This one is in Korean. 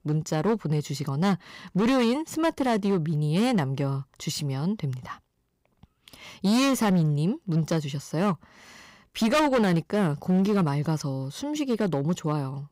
문자로 보내주시거나, 무료인 스마트라디오 미니에 남겨주시면 됩니다. 2132님, 문자 주셨어요. 비가 오고 나니까 공기가 맑아서 숨쉬기가 너무 좋아요